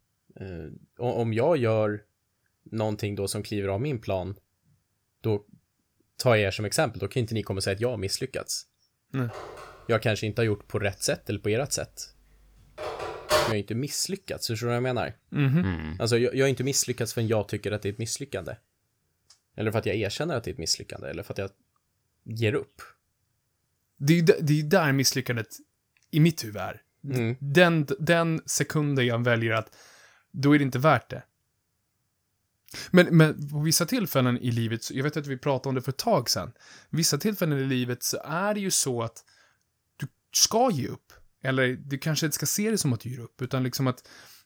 Och om jag gör någonting då som kliver av min plan då tar jag er som exempel, då kan inte ni komma och säga att jag har misslyckats. Mm. Jag kanske inte har gjort på rätt sätt eller på ert sätt. Men jag har inte misslyckats, så tror jag jag menar? Mm. Alltså, jag, jag har inte misslyckats förrän jag tycker att det är ett misslyckande. Eller för att jag erkänner att det är ett misslyckande, eller för att jag ger upp. Det är, ju det, det är där misslyckandet i mitt huvud är. Mm. Den, den sekunden jag väljer att, då är det inte värt det. Men, men på vissa tillfällen i livet, så jag vet att vi pratade om det för ett tag sedan, vissa tillfällen i livet så är det ju så att du ska ge upp. Eller du kanske inte ska se det som att du ger upp, utan liksom att